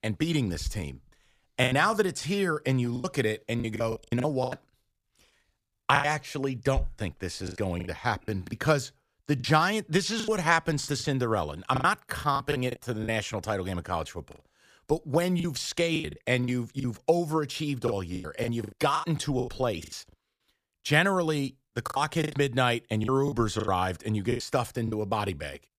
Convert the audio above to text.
and beating this team. And now that it's here, and you look at it and you go, "You know what?" I actually don't think this is going to happen because the giant, this is what happens to Cinderella. I'm not comping it to the national title game of college football. But when you've skated and you've you've overachieved all year and you've gotten to a place, generally, the clock hits midnight and your Ubers arrived and you get stuffed into a body bag,